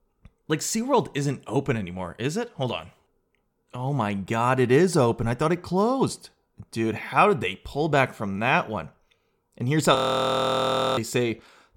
Like SeaWorld isn't open anymore, is it? Hold on. Oh my god, it is open. I thought it closed. Dude, how did they pull back from that one? And here's how they say